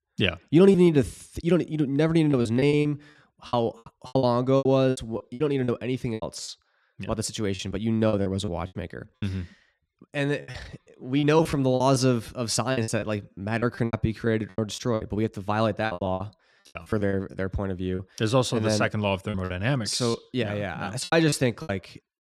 yeah you don't even need to th- you don't you don't, never need to know his name how how long ago it was you don't need to know anything else yeah. about the situation but you know there was a watchmaker mm-hmm. and it, we know from the laws of of science that like matter cannot be created or destroyed but we have to violate that law yeah. for their their point of view there's also and the then, second law of thermodynamics so yeah yeah, yeah yeah so i just think like